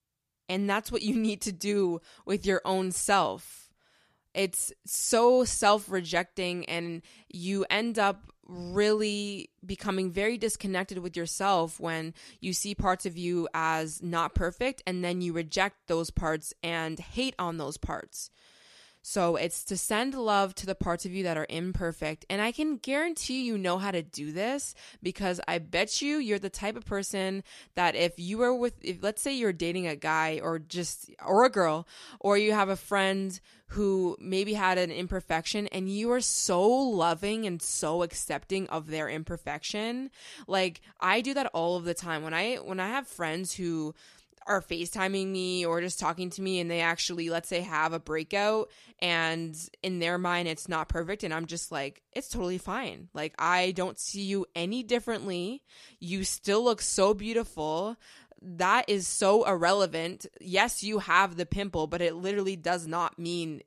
And that's what you need to do with your own self. It's so self-rejecting and you end up Really becoming very disconnected with yourself when you see parts of you as not perfect and then you reject those parts and hate on those parts so it's to send love to the parts of you that are imperfect and i can guarantee you know how to do this because i bet you you're the type of person that if you were with if, let's say you're dating a guy or just or a girl or you have a friend who maybe had an imperfection and you are so loving and so accepting of their imperfection like i do that all of the time when i when i have friends who are FaceTiming me or just talking to me, and they actually, let's say, have a breakout, and in their mind, it's not perfect. And I'm just like, it's totally fine. Like, I don't see you any differently. You still look so beautiful. That is so irrelevant. Yes, you have the pimple, but it literally does not mean